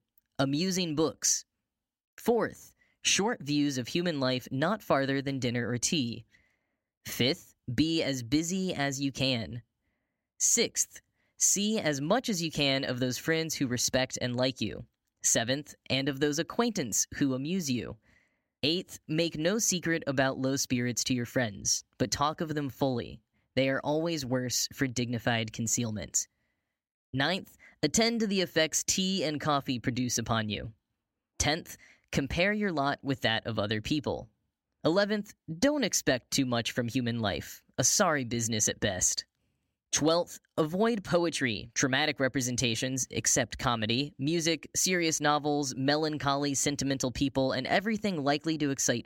amusing books. Fourth, short views of human life not farther than dinner or tea. Fifth, be as busy as you can. Sixth, see as much as you can of those friends who respect and like you. Seventh, and of those acquaintance who amuse you. Eighth, make no secret about low spirits to your friends, but talk of them fully. They are always worse for dignified concealment. Ninth, attend to the effects tea and coffee produce upon you. Tenth, compare your lot with that of other people. Eleventh, don't expect too much from human life, a sorry business at best. 12th, avoid poetry, traumatic representations, except comedy, music, serious novels, melancholy, sentimental people, and everything likely to